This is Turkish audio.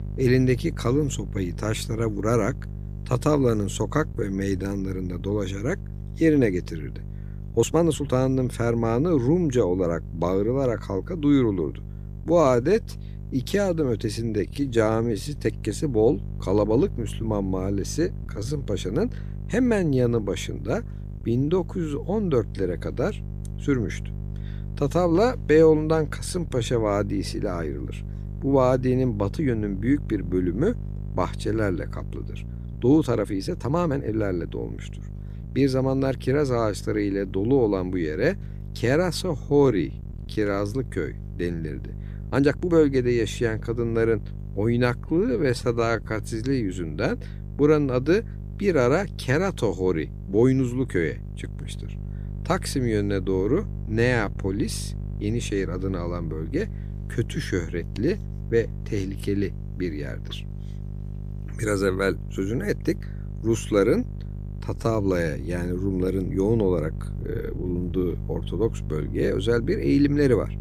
elindeki kalın sopayı taşlara vurarak Tatavla'nın sokak ve meydanlarında dolaşarak yerine getirirdi. Osmanlı Sultanı'nın fermanı Rumca olarak bağırılarak halka duyurulurdu. Bu adet iki adım ötesindeki camisi, tekkesi bol, kalabalık Müslüman mahallesi Kasımpaşa'nın hemen yanı başında 1914'lere kadar sürmüştü. Tatavla Beyoğlu'ndan Kasımpaşa Vadisi ile ayrılır. Bu vadinin batı yönünün büyük bir bölümü bahçelerle kaplıdır. Doğu tarafı ise tamamen evlerle dolmuştur. Bir zamanlar kiraz ağaçları ile dolu olan bu yere Kerasa Hori, kirazlı köy denilirdi. Ancak bu bölgede yaşayan kadınların oynaklığı ve sadakatsizliği yüzünden buranın adı bir ara Kerato Hori, boynuzlu köye çıkmıştır. Taksim yönüne doğru Neapolis, Yenişehir şehir adını alan bölge, kötü şöhretli ve tehlikeli bir yerdir. Biraz evvel sözünü ettik. Rusların Tatavla'ya yani Rumların yoğun olarak e, bulunduğu Ortodoks bölgeye özel bir eğilimleri var.